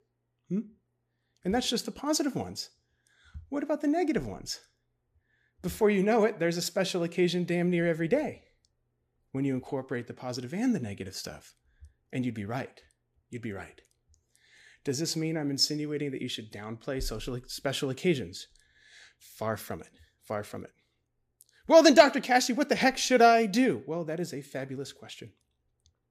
hmm? and that's just the positive ones what about the negative ones before you know it there's a special occasion damn near every day when you incorporate the positive and the negative stuff, and you'd be right, you'd be right. Does this mean I'm insinuating that you should downplay social special occasions? Far from it, far from it. Well, then Dr. Cashy, what the heck should I do? Well, that is a fabulous question.